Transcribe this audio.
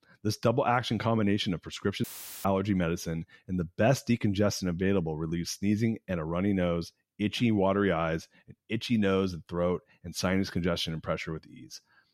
This double-action combination of prescription-strength allergy medicine and the best decongestant available relieves sneezing and a runny nose, itchy watery eyes, an itchy nose and throat, and sinus congestion and pressure with ease.